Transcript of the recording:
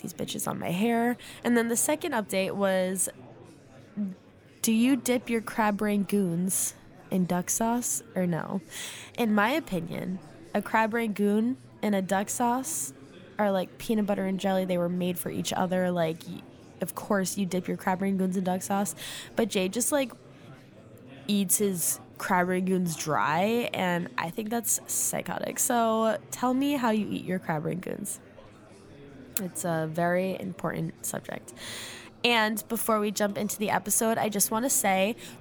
bitches on my hair and then the second update was do you dip your crab rangoons in duck sauce or no in my opinion a crab rangoon and a duck sauce are like peanut butter and jelly they were made for each other like of course you dip your crab rangoons in duck sauce but jay just like eats his Crab Rangoon's dry, and I think that's psychotic. So, tell me how you eat your crab Rangoon's. It's a very important subject. And before we jump into the episode, I just want to say